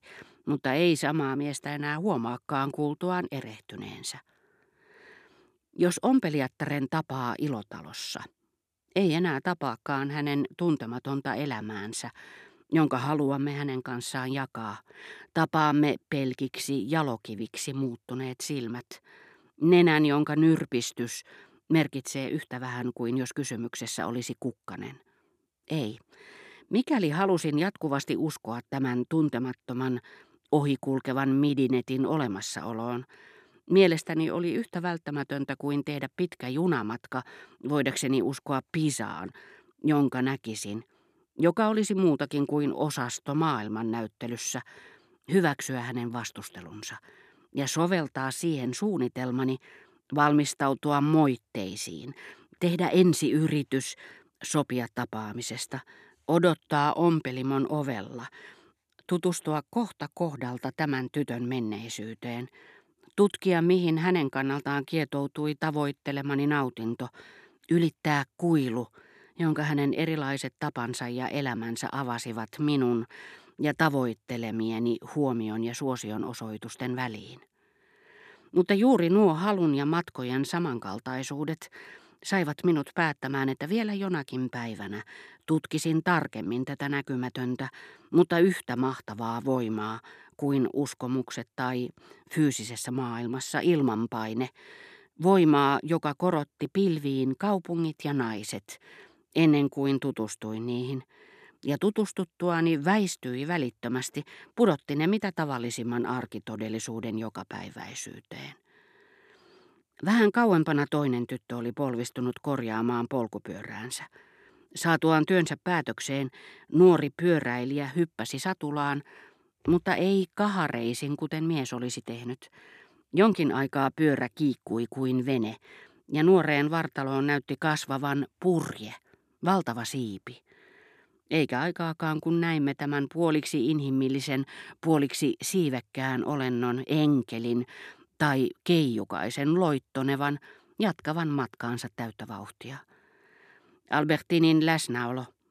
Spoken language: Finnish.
mutta ei samaa miestä enää huomaakaan kuultuaan erehtyneensä. Jos ompelijattaren tapaa ilotalossa, ei enää tapaakaan hänen tuntematonta elämäänsä, jonka haluamme hänen kanssaan jakaa. Tapaamme pelkiksi jalokiviksi muuttuneet silmät. Nenän, jonka nyrpistys merkitsee yhtä vähän kuin jos kysymyksessä olisi kukkanen. Ei. Mikäli halusin jatkuvasti uskoa tämän tuntemattoman ohikulkevan midinetin olemassaoloon, mielestäni oli yhtä välttämätöntä kuin tehdä pitkä junamatka, voidakseni uskoa pisaan, jonka näkisin. Joka olisi muutakin kuin osasto maailmannäyttelyssä, hyväksyä hänen vastustelunsa ja soveltaa siihen suunnitelmani valmistautua moitteisiin, tehdä ensi yritys sopia tapaamisesta, odottaa ompelimon ovella, tutustua kohta kohdalta tämän tytön menneisyyteen, tutkia, mihin hänen kannaltaan kietoutui tavoittelemani nautinto, ylittää kuilu, jonka hänen erilaiset tapansa ja elämänsä avasivat minun ja tavoittelemieni huomion ja suosion osoitusten väliin mutta juuri nuo halun ja matkojen samankaltaisuudet saivat minut päättämään että vielä jonakin päivänä tutkisin tarkemmin tätä näkymätöntä mutta yhtä mahtavaa voimaa kuin uskomukset tai fyysisessä maailmassa ilmanpaine voimaa joka korotti pilviin kaupungit ja naiset Ennen kuin tutustuin niihin, ja tutustuttuaani väistyi välittömästi, pudotti ne mitä tavallisimman arkitodellisuuden jokapäiväisyyteen. Vähän kauempana toinen tyttö oli polvistunut korjaamaan polkupyöräänsä. Saatuaan työnsä päätökseen, nuori pyöräilijä hyppäsi satulaan, mutta ei kahareisin, kuten mies olisi tehnyt. Jonkin aikaa pyörä kiikkui kuin vene, ja nuoreen vartaloon näytti kasvavan purje. Valtava siipi. Eikä aikaakaan, kun näimme tämän puoliksi inhimillisen, puoliksi siivekkään olennon enkelin tai keijukaisen loittonevan jatkavan matkaansa täyttä vauhtia. Albertinin läsnäolo,